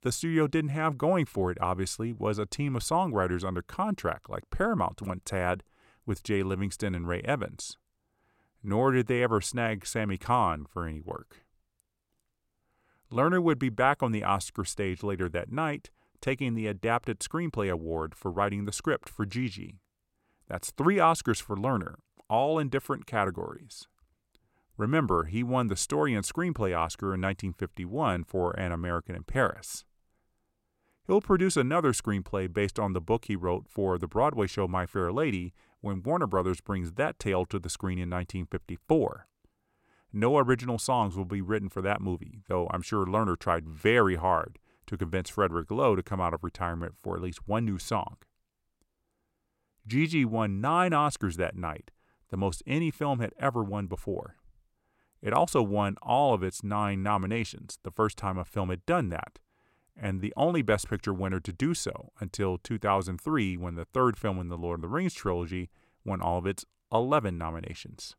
the studio didn't have going for it, obviously, was a team of songwriters under contract like Paramount went Tad with Jay Livingston and Ray Evans. Nor did they ever snag Sammy Kahn for any work. Lerner would be back on the Oscar stage later that night taking the adapted screenplay award for writing the script for Gigi. That's 3 Oscars for Lerner, all in different categories. Remember, he won the story and screenplay Oscar in 1951 for An American in Paris. He'll produce another screenplay based on the book he wrote for the Broadway show My Fair Lady when Warner Brothers brings that tale to the screen in 1954. No original songs will be written for that movie, though I'm sure Lerner tried very hard to convince Frederick Lowe to come out of retirement for at least one new song. Gigi won nine Oscars that night, the most any film had ever won before. It also won all of its nine nominations, the first time a film had done that, and the only Best Picture winner to do so until 2003, when the third film in the Lord of the Rings trilogy won all of its 11 nominations.